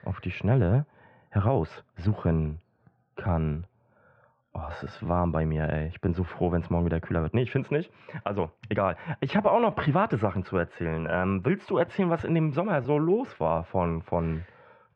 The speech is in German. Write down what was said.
auf die Schnelle heraussuchen kann. Oh, es ist warm bei mir, ey. Ich bin so froh, wenn es morgen wieder kühler wird. Nee, ich finde es nicht. Also. Egal. Ich habe auch noch private Sachen zu erzählen. Ähm, willst du erzählen, was in dem Sommer so los war? von, von